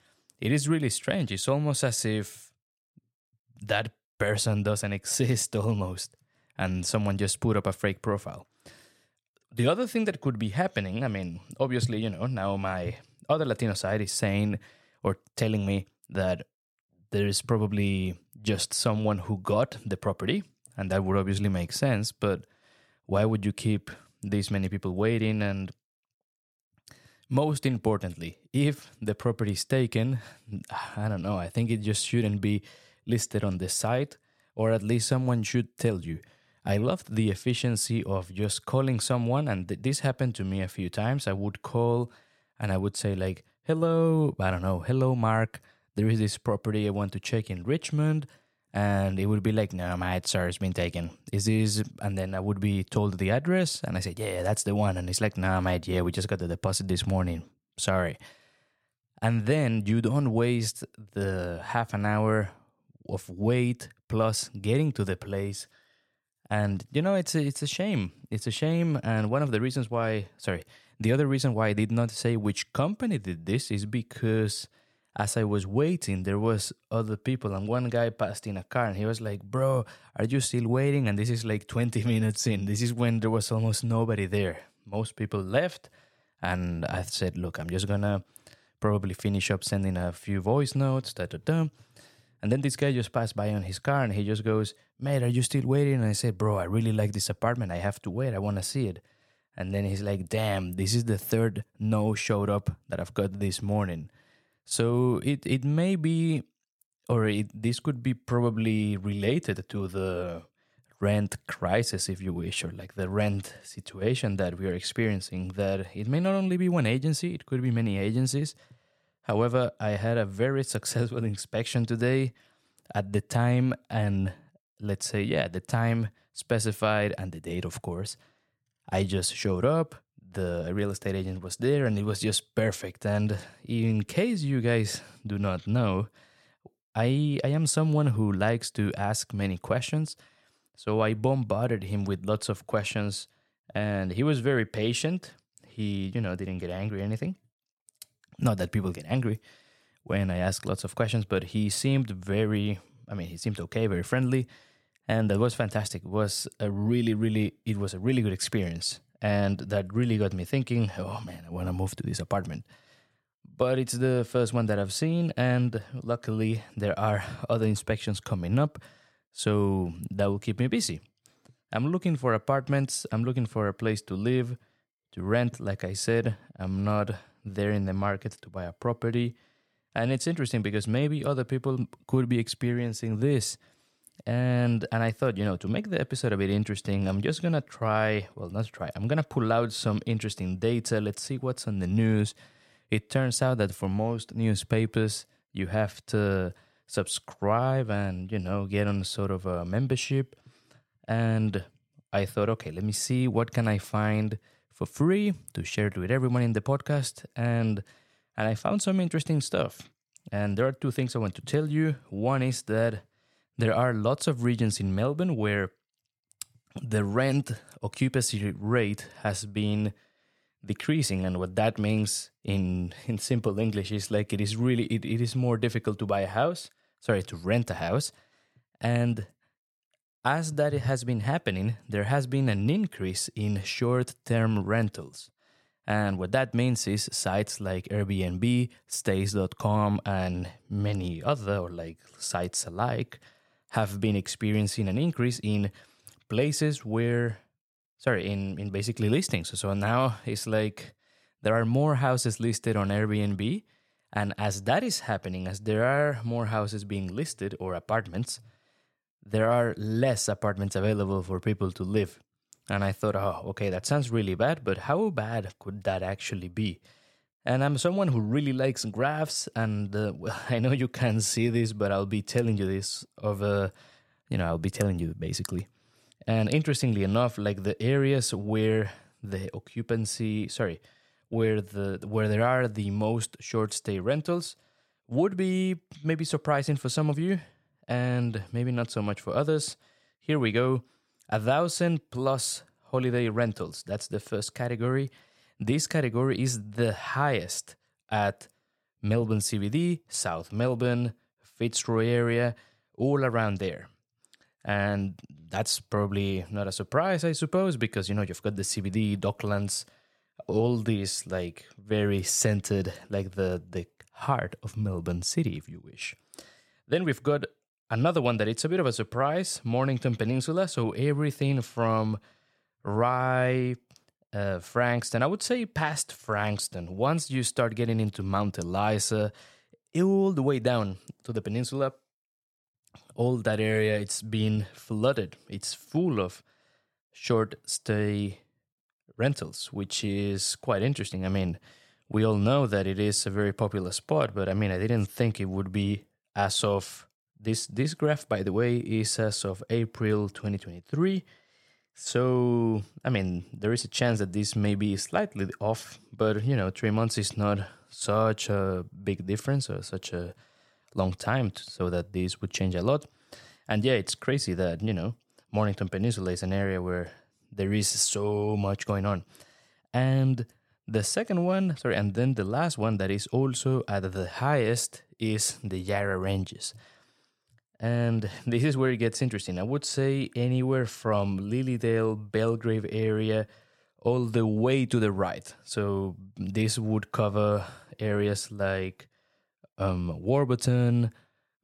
It is really strange. It's almost as if that person doesn't exist, almost. And someone just put up a fake profile. The other thing that could be happening, I mean, obviously, you know, now my other Latino side is saying or telling me that there is probably just someone who got the property, and that would obviously make sense, but why would you keep these many people waiting? And most importantly, if the property is taken, I don't know, I think it just shouldn't be listed on the site, or at least someone should tell you. I loved the efficiency of just calling someone, and this happened to me a few times. I would call, and I would say like, "Hello, I don't know, hello, Mark. There is this property I want to check in Richmond," and it would be like, "No, my head it's been taken." Is this and then I would be told the address, and I said, "Yeah, that's the one," and it's like, "No, my dear, we just got the deposit this morning. Sorry." And then you don't waste the half an hour of wait plus getting to the place. And you know it's a, it's a shame. It's a shame and one of the reasons why sorry, the other reason why I did not say which company did this is because as I was waiting there was other people and one guy passed in a car and he was like, "Bro, are you still waiting and this is like 20 minutes in. This is when there was almost nobody there. Most people left and I said, "Look, I'm just going to probably finish up sending a few voice notes." da da, da. And then this guy just passed by on his car, and he just goes, "Mate, are you still waiting?" And I said, "Bro, I really like this apartment. I have to wait. I want to see it." And then he's like, "Damn, this is the third no showed up that I've got this morning." So it it may be, or it, this could be probably related to the rent crisis, if you wish, or like the rent situation that we are experiencing. That it may not only be one agency; it could be many agencies. However, I had a very successful inspection today at the time and let's say, yeah, the time specified and the date, of course. I just showed up, the real estate agent was there, and it was just perfect. And in case you guys do not know, I, I am someone who likes to ask many questions. So I bombarded him with lots of questions, and he was very patient. He, you know, didn't get angry or anything not that people get angry when i ask lots of questions but he seemed very i mean he seemed okay very friendly and that was fantastic it was a really really it was a really good experience and that really got me thinking oh man i want to move to this apartment but it's the first one that i've seen and luckily there are other inspections coming up so that will keep me busy i'm looking for apartments i'm looking for a place to live to rent, like I said, I'm not there in the market to buy a property, and it's interesting because maybe other people could be experiencing this. And and I thought, you know, to make the episode a bit interesting, I'm just gonna try. Well, not try. I'm gonna pull out some interesting data. Let's see what's on the news. It turns out that for most newspapers, you have to subscribe and you know get on a sort of a membership. And I thought, okay, let me see what can I find for free to share it with everyone in the podcast and and I found some interesting stuff and there are two things I want to tell you one is that there are lots of regions in Melbourne where the rent occupancy rate has been decreasing and what that means in, in simple English is like it is really it, it is more difficult to buy a house sorry to rent a house and as that has been happening, there has been an increase in short-term rentals. And what that means is sites like Airbnb, stays.com and many other or like sites alike have been experiencing an increase in places where sorry in in basically listings. So now it's like there are more houses listed on Airbnb and as that is happening as there are more houses being listed or apartments there are less apartments available for people to live, and I thought, oh, okay, that sounds really bad. But how bad could that actually be? And I'm someone who really likes graphs, and uh, well, I know you can't see this, but I'll be telling you this over, uh, you know, I'll be telling you basically. And interestingly enough, like the areas where the occupancy, sorry, where the where there are the most short stay rentals, would be maybe surprising for some of you. And maybe not so much for others. Here we go. A thousand plus holiday rentals. That's the first category. This category is the highest at Melbourne CBD, South Melbourne, Fitzroy area, all around there. And that's probably not a surprise, I suppose, because you know you've got the CBD, Docklands, all these like very centered, like the, the heart of Melbourne City, if you wish. Then we've got Another one that it's a bit of a surprise, Mornington Peninsula. So, everything from Rye, uh, Frankston, I would say past Frankston. Once you start getting into Mount Eliza, all the way down to the peninsula, all that area, it's been flooded. It's full of short stay rentals, which is quite interesting. I mean, we all know that it is a very popular spot, but I mean, I didn't think it would be as of. This, this graph, by the way, is as of April 2023 So, I mean, there is a chance that this may be slightly off But, you know, three months is not such a big difference or such a long time to, So that this would change a lot And yeah, it's crazy that, you know, Mornington Peninsula is an area where there is so much going on And the second one, sorry, and then the last one that is also at the highest is the Yarra Ranges and this is where it gets interesting. I would say anywhere from Lilydale, Belgrave area, all the way to the right. So this would cover areas like um, Warburton,